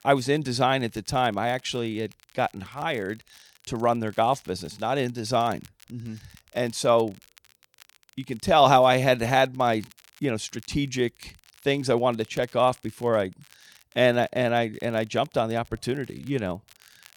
I was in design at the time I actually had gotten hired to run their golf business not in design mm-hmm. and so, you can tell how I had had my, you know, strategic things I wanted to check off before I, and I and I and I jumped on the opportunity. You know,